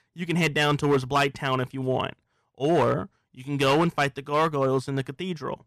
you can head down towards blight town if you want or you can go and fight the gargoyles in the cathedral